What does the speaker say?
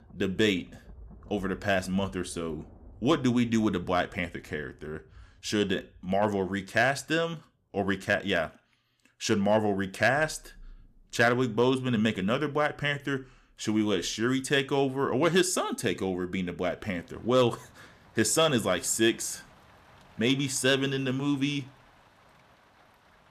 debate. Over the past month or so, what do we do with the Black Panther character? Should Marvel recast them or recast? Yeah. Should Marvel recast Chadwick Bozeman and make another Black Panther? Should we let Shuri take over or what his son take over being the Black Panther? Well, his son is like six, maybe seven in the movie. You